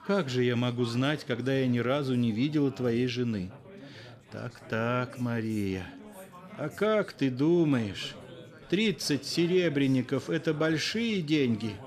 Как же я могу знать, когда я ни разу не видела твоей жены? Так-так, Мария, а как ты думаешь, тридцать серебряников — это большие деньги